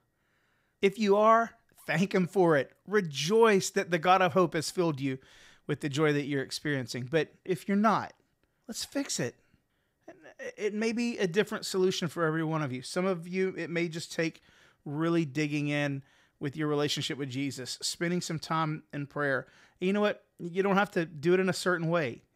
If you are, Thank Him for it. Rejoice that the God of hope has filled you with the joy that you're experiencing. But if you're not, let's fix it. And it may be a different solution for every one of you. Some of you, it may just take really digging in with your relationship with Jesus, spending some time in prayer. And you know what? You don't have to do it in a certain way.